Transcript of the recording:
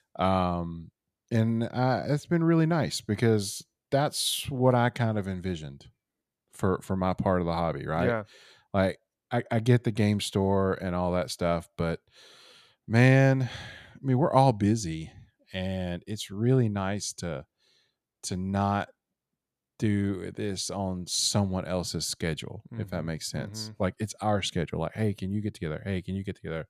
Um, and uh, it's been really nice because that's what I kind of envisioned for for my part of the hobby, right? Yeah. Like, I, I get the game store and all that stuff, but man, I mean, we're all busy, and it's really nice to to not. Do this on someone else's schedule, mm-hmm. if that makes sense. Mm-hmm. Like it's our schedule. Like, hey, can you get together? Hey, can you get together?